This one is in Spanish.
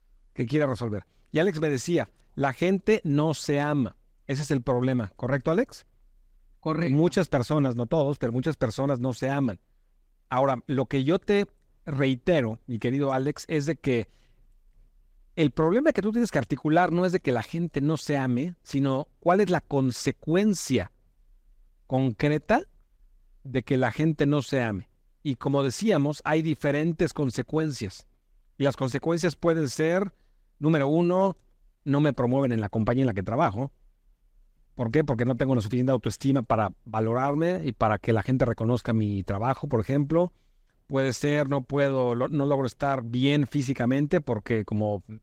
que quiere resolver. Y Alex me decía: la gente no se ama. Ese es el problema. ¿Correcto, Alex? Correcto. Muchas personas, no todos, pero muchas personas no se aman. Ahora, lo que yo te reitero, mi querido Alex, es de que el problema que tú tienes que articular no es de que la gente no se ame, sino cuál es la consecuencia concreta de que la gente no se ame. Y como decíamos, hay diferentes consecuencias. Y las consecuencias pueden ser número uno, no me promueven en la compañía en la que trabajo. ¿Por qué? Porque no tengo la suficiente autoestima para valorarme y para que la gente reconozca mi trabajo, por ejemplo. Puede ser no puedo no logro estar bien físicamente porque como